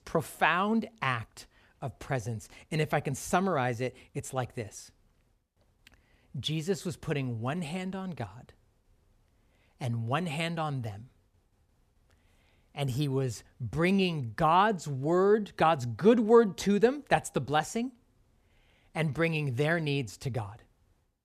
profound act of presence. And if I can summarize it, it's like this Jesus was putting one hand on God and one hand on them. And he was bringing God's word, God's good word to them, that's the blessing, and bringing their needs to God.